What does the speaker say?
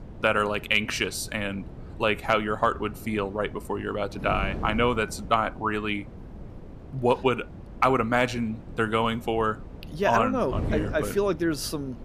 that are like anxious and like how your heart would feel right before you're about to die. I know that's not really what would I would imagine they're going for. Yeah, on, I don't know. Here, I, I but... feel like there's some